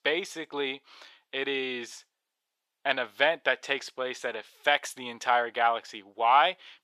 Basically, it is. An event that takes place that affects the entire galaxy. Why?